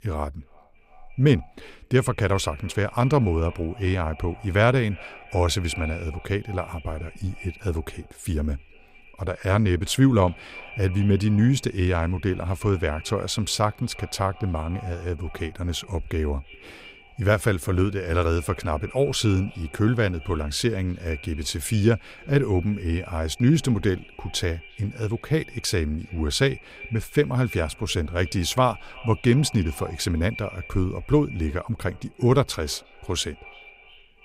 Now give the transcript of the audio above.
i retten. Men derfor kan der jo sagtens være andre måder at bruge AI på i hverdagen, også hvis man er advokat eller arbejder i et advokatfirma. Og der er næppe tvivl om, at vi med de nyeste AI-modeller har fået værktøjer, som sagtens kan takle mange af advokaternes opgaver. I hvert fald forlød det allerede for knap et år siden i kølvandet på lanceringen af GPT-4, at OpenAI's nyeste model kunne tage en advokateksamen i USA med 75 procent rigtige svar, hvor gennemsnittet for eksaminanter af kød og blod ligger omkring de 68 procent.